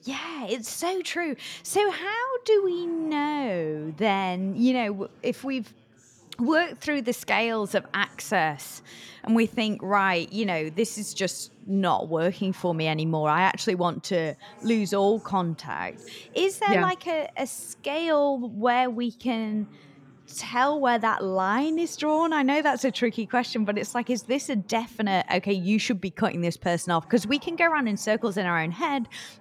Yeah, it's so true. So, how do we know then, you know, if we've worked through the scales of access and we think, right, you know, this is just not working for me anymore. I actually want to lose all contact. Is there yeah. like a, a scale where we can? tell where that line is drawn i know that's a tricky question but it's like is this a definite okay you should be cutting this person off because we can go around in circles in our own head